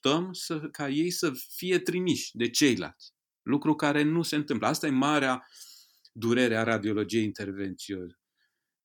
să, ca ei să fie trimiși de ceilalți. Lucru care nu se întâmplă. Asta e marea durerea radiologiei